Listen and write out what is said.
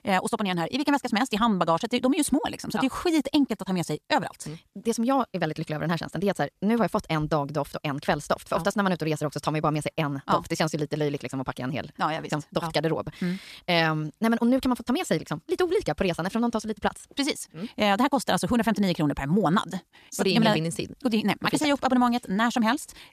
och stoppar ner den här i vilken väska som helst, i handbagaget. De är ju små liksom, så ja. att det är skitenkelt att ta med sig överallt. Mm. Det som jag är väldigt lycklig över den här tjänsten det är att så här, nu har jag fått en dagdoft och en kvällsdoft. För ja. oftast när man är ute och reser också, så tar man ju bara med sig en doft. Ja. Det känns ju lite löjligt liksom att packa en hel ja, ja, visst. Liksom, doftgarderob. Ja. Mm. Ehm, nej men, och nu kan man få ta med sig liksom, lite olika på resan eftersom de tar så lite plats. Precis. Mm. Det här kostar alltså 159 kronor per månad. Så och det är ingen att, menar, och det är, Nej, Man kan säga upp abonnemanget när som helst.